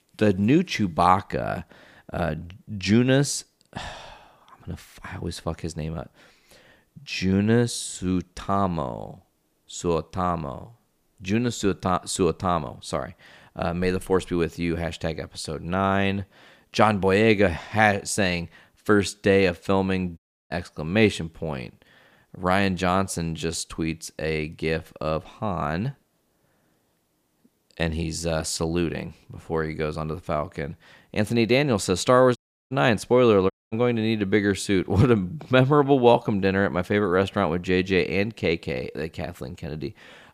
the new Chewbacca. Uh, Junus, I'm gonna. F- I always fuck his name up. Junus Sutamo, Sutamo, Junus Sut- Sutamo. Sorry. Uh, May the force be with you. Hashtag episode nine. John Boyega had saying first day of filming done! Exclamation point. Ryan Johnson just tweets a gif of Han, and he's uh, saluting before he goes onto the Falcon. Anthony Daniels says, Star Wars Episode 9, spoiler alert, I'm going to need a bigger suit. What a memorable welcome dinner at my favorite restaurant with JJ and KK, the uh, Kathleen Kennedy.